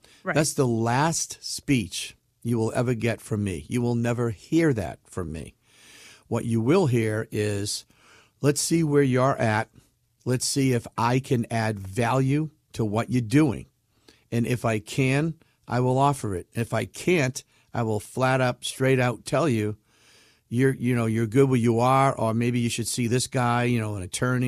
Right. That's the last speech you will ever get from me. You will never hear that from me. What you will hear is let's see where you are at. Let's see if I can add value to what you're doing. And if I can, I will offer it. If I can't, I will flat up, straight out tell you you're, you know, you're good where you are, or maybe you should see this guy, you know, an